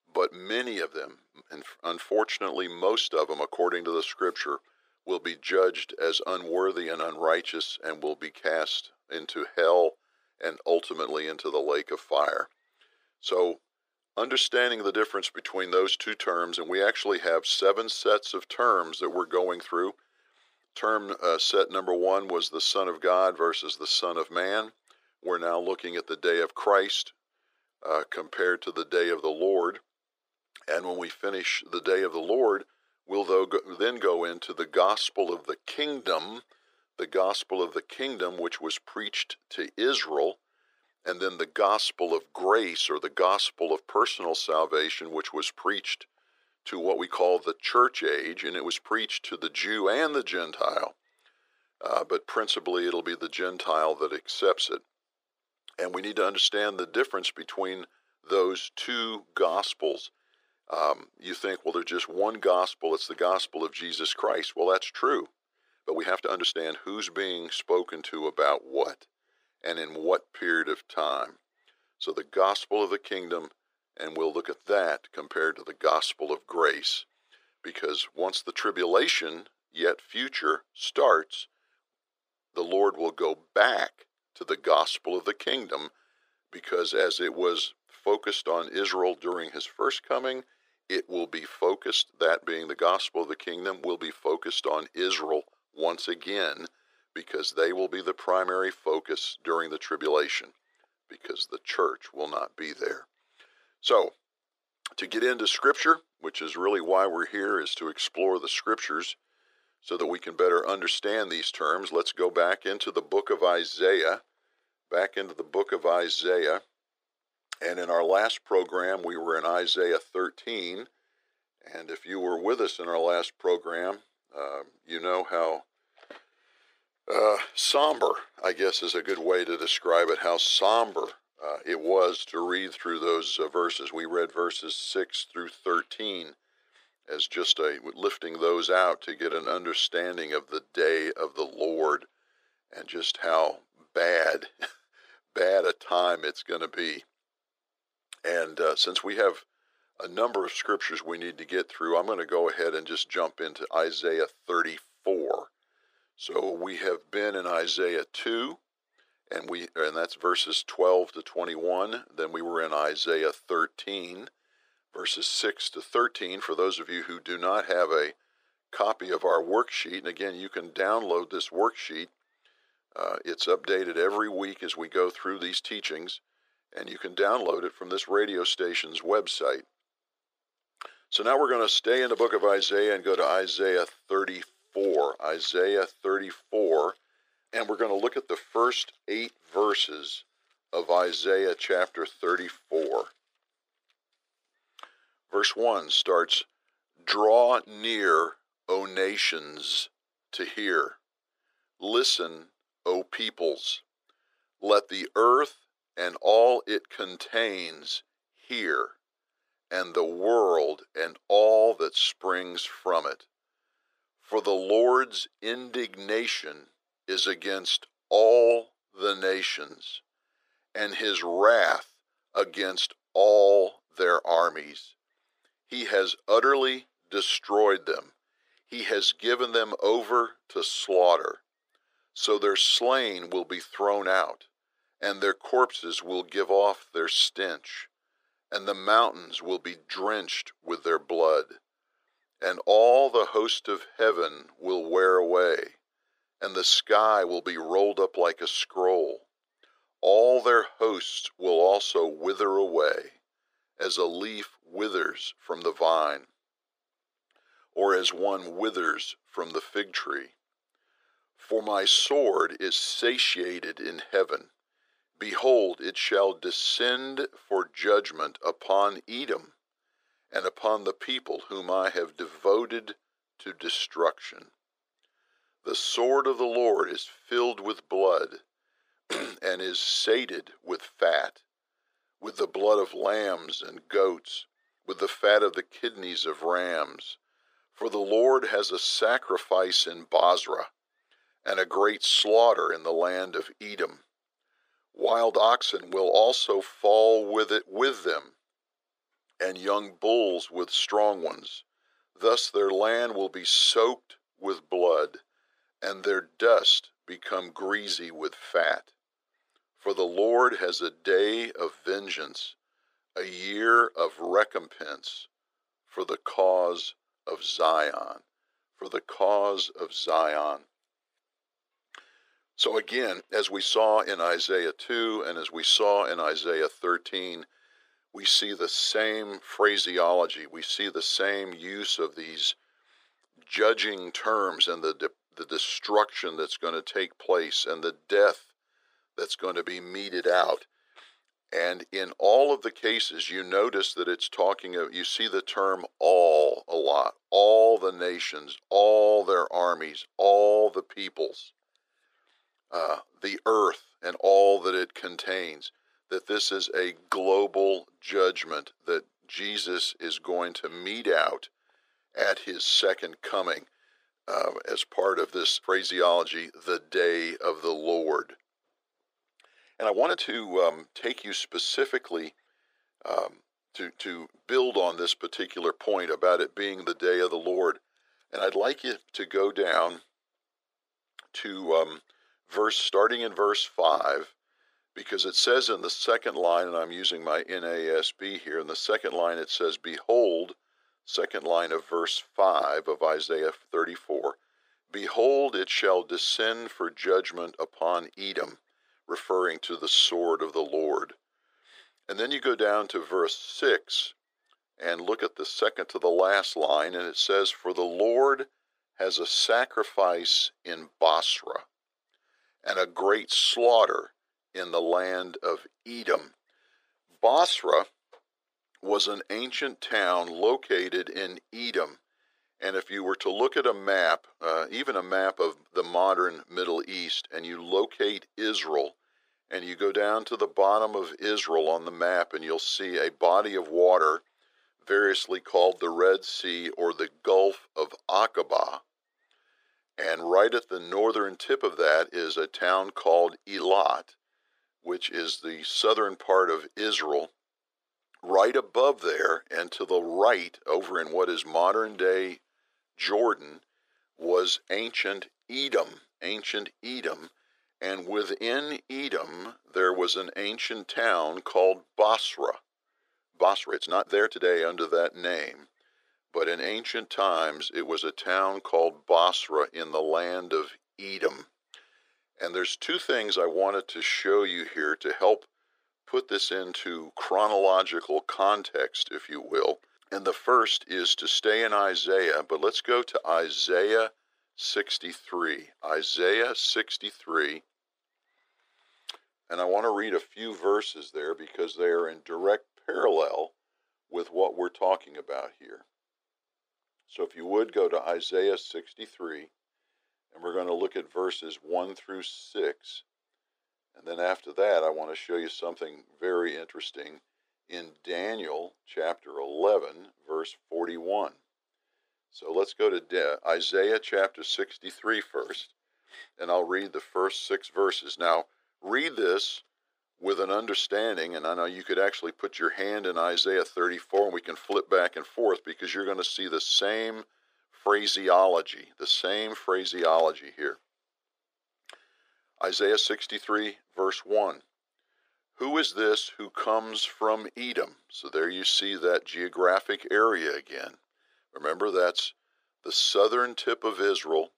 But many of them, and unfortunately, most of them, according to the scripture, will be judged as unworthy and unrighteous and will be cast into hell and ultimately into the lake of fire. So, understanding the difference between those two terms, and we actually have seven sets of terms that we're going through term uh, set number one was the son of God versus the son of man we're now looking at the day of Christ uh, compared to the day of the Lord and when we finish the day of the Lord we'll though go, then go into the gospel of the kingdom the gospel of the kingdom which was preached to Israel and then the gospel of grace or the gospel of personal salvation which was preached to to what we call the church age and it was preached to the jew and the gentile uh, but principally it'll be the gentile that accepts it and we need to understand the difference between those two gospels um, you think well there's just one gospel it's the gospel of jesus christ well that's true. but we have to understand who's being spoken to about what and in what period of time so the gospel of the kingdom. And we'll look at that compared to the gospel of grace. Because once the tribulation, yet future, starts, the Lord will go back to the gospel of the kingdom. Because as it was focused on Israel during his first coming, it will be focused, that being the gospel of the kingdom, will be focused on Israel once again. Because they will be the primary focus during the tribulation, because the church will not be there. So, to get into scripture, which is really why we're here, is to explore the scriptures so that we can better understand these terms, let's go back into the book of Isaiah. Back into the book of Isaiah. And in our last program, we were in Isaiah 13. And if you were with us in our last program, uh, you know how uh, somber, I guess is a good way to describe it, how somber. Uh, it was to read through those uh, verses we read verses 6 through 13 as just a lifting those out to get an understanding of the day of the lord and just how bad bad a time it's going to be and uh, since we have a number of scriptures we need to get through i'm going to go ahead and just jump into isaiah 34 so we have been in isaiah 2 and we and that's verses 12 to 21 then we were in Isaiah 13 verses 6 to 13 for those of you who do not have a copy of our worksheet and again you can download this worksheet. Uh, it's updated every week as we go through these teachings and you can download it from this radio station's website. So now we're going to stay in the book of Isaiah and go to Isaiah 34 Isaiah 34. And we're going to look at the first eight verses of Isaiah chapter 34. Verse 1 starts Draw near, O nations, to hear. Listen, O peoples. Let the earth and all it contains hear, and the world and all that springs from it. For the Lord's indignation. Is against all the nations, and his wrath against all their armies. He has utterly destroyed them. He has given them over to slaughter. So their slain will be thrown out, and their corpses will give off their stench, and the mountains will be drenched with their blood, and all the host of heaven will wear away and the sky will be rolled up like a scroll. All their hosts will also wither away, as a leaf withers from the vine, or as one withers from the fig tree. For my sword is satiated in heaven. Behold, it shall descend for judgment upon Edom, and upon the people whom I have devoted to destruction. The sword of the Lord is filled with blood and is sated with fat, with the blood of lambs and goats, with the fat of the kidneys of rams. For the Lord has a sacrifice in Basra, and a great slaughter in the land of Edom. Wild oxen will also fall with it with them, and young bulls with strong ones. Thus their land will be soaked with blood and their dust become greasy with fat for the lord has a day of vengeance a year of recompense for the cause of zion for the cause of zion so again as we saw in isaiah 2 and as we saw in isaiah 13 we see the same phraseology we see the same use of these judging terms in the de- the destruction that's going to take place and the death that's going to be meted out. And in all of the cases, you notice that it's talking of, you see the term all a lot, all the nations, all their armies, all the peoples, uh, the earth and all that it contains, that this is a global judgment that Jesus is going to mete out at his second coming. Uh, as part of this phraseology, the day of the Lord. And I wanted to um, take you specifically um, to, to build on this particular point about it being the day of the Lord. And I'd like you to go down to um, verse, starting in verse five, because it says in the second line, and I'm using my NASB here, in the second line it says, Behold, Second line of verse 5 of Isaiah 34, behold, it shall descend for judgment upon Edom, referring to the sword of the Lord. And then you go down to verse 6 and look at the second to the last line, and it says, For the Lord has a sacrifice in Basra and a great slaughter in the land of Edom. Basra. Was an ancient town located in Edom. And if you were to look at a map, uh, even a map of the modern Middle East, and you locate Israel, and you go down to the bottom of Israel on the map, and you'll see a body of water, variously called the Red Sea or the Gulf of Aqaba. And right at the northern tip of that is a town called Elat, which is the southern part of Israel. Right above there and to the right, over in what is modern day Jordan, was ancient Edom. Ancient Edom. And within Edom, there was an ancient town called Basra. Basra. It's not there today under that name, but in ancient times, it was a town called Basra in the land of Edom. And there's two things I wanted to show you here to help. Put this into chronological context, if you will. And the first is to stay in Isaiah, but let's go to Isaiah 63. Isaiah 63. And I want to read a few verses there because they are in direct parallel with what we're talking about here. So if you would go to Isaiah 63, and we're going to look at verses 1 through 6. And then after that, I want to show you something very interesting in Daniel chapter 11, verse 41. So let's go to De- Isaiah chapter 63 first, and I'll read the first six verses. Now, read this with an understanding, and I know you could actually put your hand in Isaiah 34, and we can flip back and forth because you're going to see the same phraseology, the same phraseology here. Isaiah sixty-three verse one, who is this who comes from Edom? So there you see that geographic area again. Remember that's the southern tip of Israel.